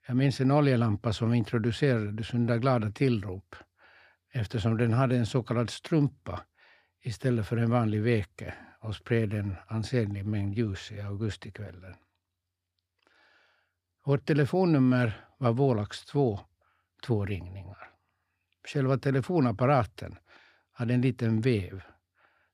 Jag minns en oljelampa som introducerade sunda glada tillrop, eftersom den hade en så kallad strumpa istället för en vanlig veke och spred en ansenlig mängd ljus i augustikvällen. Vårt telefonnummer var Volax2, två ringningar. Själva telefonapparaten hade en liten vev